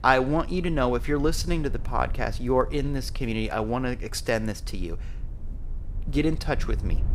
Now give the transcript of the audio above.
i want you to know if you're listening to the podcast you're in this community i want to extend this to you get in touch with me